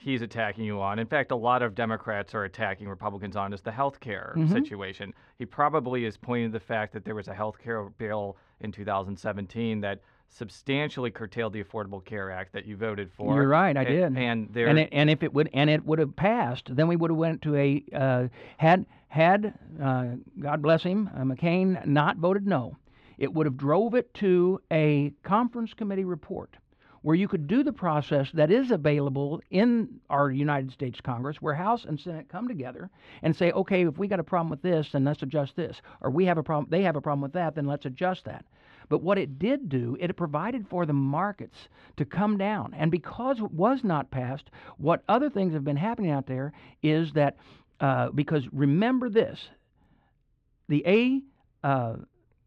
he's attacking you on, in fact, a lot of Democrats are attacking Republicans on, is the health care mm-hmm. situation. He probably is pointing to the fact that there was a health care bill in 2017 that. Substantially curtailed the Affordable Care Act that you voted for. You're right, I a- did. And their... and, it, and if it would and it would have passed, then we would have went to a uh, had had uh, God bless him, uh, McCain not voted no, it would have drove it to a conference committee report. Where you could do the process that is available in our United States Congress, where House and Senate come together and say, "Okay, if we got a problem with this, then let's adjust this," or we have a problem; they have a problem with that, then let's adjust that. But what it did do, it provided for the markets to come down. And because it was not passed, what other things have been happening out there is that uh, because remember this, the a, uh,